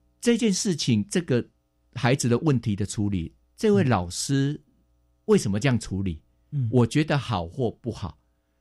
这件事情，这个孩子的问题的处理，嗯、这位老师为什么这样处理？嗯，我觉得好或不好。